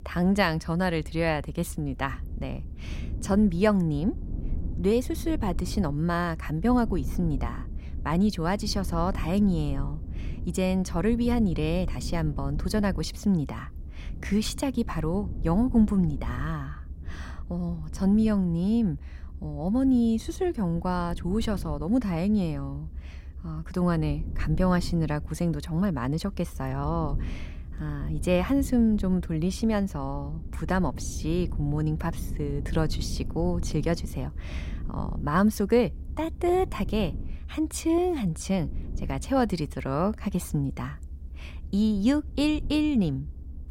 당장 전화를 드려야 되겠습니다. 네. 전 미영님, 뇌수술 받으신 엄마 간병하고 있습니다. 많이 좋아지셔서 다행이에요. 이젠 저를 위한 일에 다시 한번 도전하고 싶습니다. 그 시작이 바로 영어 공부입니다. 어, 전 미영님, 어, 어머니 수술 경과 좋으셔서 너무 다행이에요. 어, 그동안에 간병하시느라 고생도 정말 많으셨겠어요. 아, 이제 한숨 좀 돌리시면서 부담 없이 굿모닝 팝스 들어주시고 즐겨주세요. 어, 마음속을 따뜻하게 한층 한층 제가 채워드리도록 하겠습니다. 2611님,